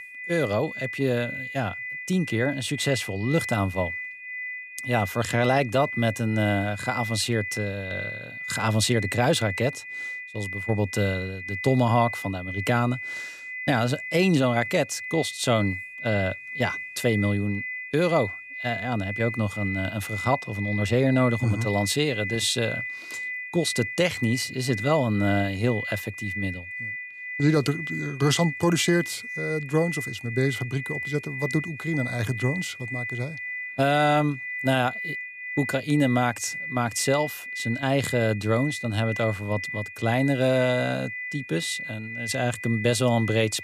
euro heb je ja, 10 keer een succesvol luchtaanval. Ja, vergelijk dat met een uh, geavanceerd, uh, geavanceerde kruisraket. Zoals bijvoorbeeld uh, de Tomahawk van de Amerikanen. Nou, ja, dus één zo'n raket kost zo'n uh, ja, 2 miljoen euro. En uh, ja, dan heb je ook nog een, uh, een fregat of een onderzeeër nodig om uh-huh. het te lanceren. Dus uh, kosten technisch is het wel een uh, heel effectief middel. Je ja. dat Rusland produceert uh, drones of is met bezig fabrieken op te zetten. Wat doet Oekraïne aan eigen drones? Wat maken zij? Um, nou ja, Oekraïne maakt, maakt zelf zijn eigen drones. Dan hebben we het over wat, wat kleinere types. En dat is eigenlijk best wel een breed